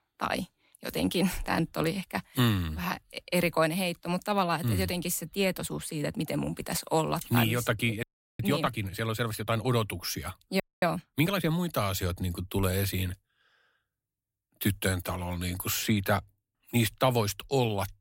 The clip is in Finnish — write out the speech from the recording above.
tai Jotenkin tämä nyt oli ehkä mm. vähän erikoinen heitto, mutta tavallaan, että mm. jotenkin se tietoisuus siitä, että miten mun pitäisi olla. Tai niin, jotakin, se, että jotakin, niin. siellä on selvästi jotain odotuksia. Joo. Minkälaisia muita asioita niin kuin tulee esiin tyttöjen talolla, niin kuin siitä, niistä tavoista olla